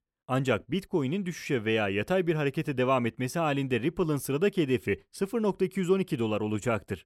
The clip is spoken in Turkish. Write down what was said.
Ancak Bitcoin'in düşüşe veya yatay bir harekete devam etmesi halinde Ripple'ın sıradaki hedefi 0.212 dolar olacaktır.